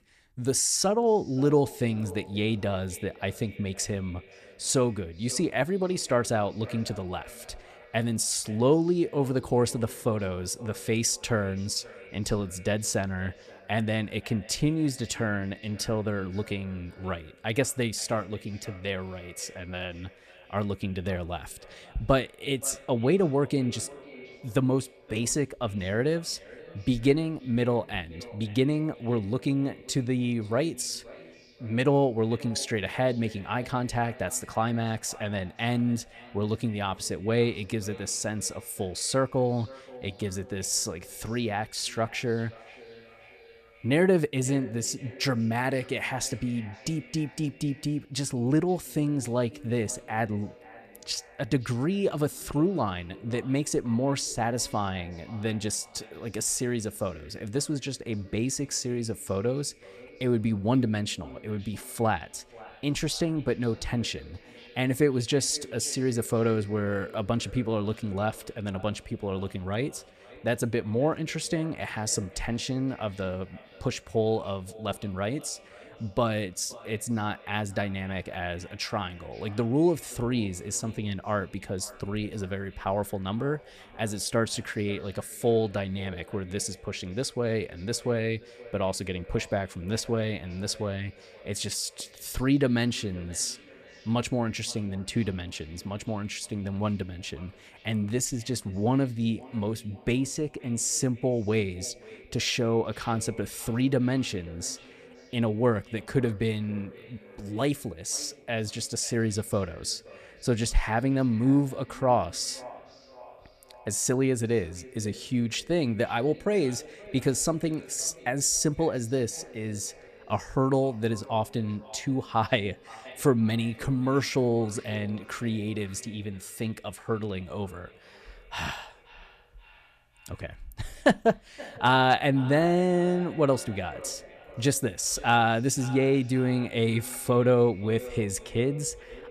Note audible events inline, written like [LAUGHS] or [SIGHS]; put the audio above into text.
the subtle little things that Ye does that I think makes him so good. You see everybody starts out looking to the left. And then slowly over the course of the photos, the face turns until it's dead center. And then it continues to turn until they're looking right. I guess they start looking to their rights and then are looking to their left. But it's a way to work in just the most basic of narratives beginning, middle, end. Beginning, we're looking to the rights. Middle, we're looking straight ahead, making eye contact. That's the climax. And then end, we're looking the opposite way. It gives it this sense of full circle. It gives it this like three-act structure. Narrative isn't this dramatic, it has to be deep, deep, deep, deep, deep. Just little things like this add just a degree of a through line that makes it more satisfying than just like a series of photos. If this was just a basic series of photos, it would be one-dimensional. It would be flat, interesting, but no tension and if it was just a series of photos where a bunch of people are looking left and then a bunch of people are looking right that's a bit more interesting it has some tension of the push pull of left and rights but it's not as dynamic as a triangle like the rule of threes is something in art because 3 is a very powerful number as it starts to create like a full dynamic where this is pushing this way and this way but also getting pushed back from this way and this way it's just three dimensions much more interesting than two dimensions, much more interesting than one dimension. And this is just one of the most basic and simple ways to show a concept of three dimensions in a work that could have been lifeless as just a series of photos. So, just having them move across, as silly as it is, is a huge thing that I will praise because something as simple as this is. A hurdle that is often too high for many commercials and creatives to even think of hurdling over. [SIGHS] okay. [LAUGHS] uh, and then what else do we got? Just this. Uh, this is Ye doing a photo with his kids.